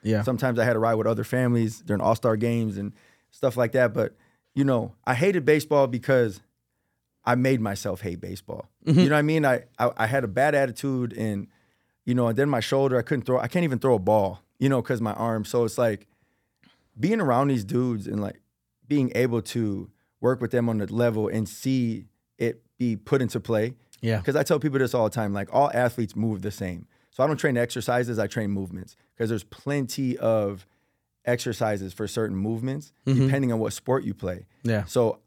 yeah. sometimes I had to ride with other families during all star games and stuff like that. But, you know, I hated baseball because. I made myself hate baseball. Mm-hmm. You know what I mean? I, I, I had a bad attitude, and you know, and then my shoulder—I couldn't throw. I can't even throw a ball, you know, because my arm. So it's like being around these dudes and like being able to work with them on the level and see it be put into play. Yeah, because I tell people this all the time. Like all athletes move the same, so I don't train exercises. I train movements because there's plenty of. Exercises for certain movements, depending mm-hmm. on what sport you play. Yeah. So